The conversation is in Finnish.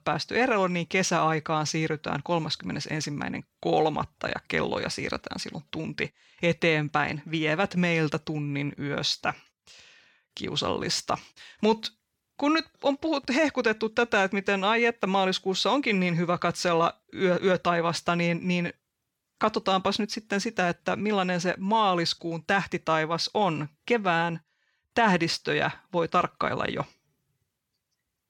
päästy eroon, niin kesäaikaan siirrytään 31.3. ja kelloja siirretään silloin tunti eteenpäin. Vievät meiltä tunnin yöstä. Kiusallista. Mutta kun nyt on puhut, hehkutettu tätä, että miten ai että maaliskuussa onkin niin hyvä katsella yö, yötaivasta, niin, niin katsotaanpas nyt sitten sitä, että millainen se maaliskuun tähtitaivas on. Kevään tähdistöjä voi tarkkailla jo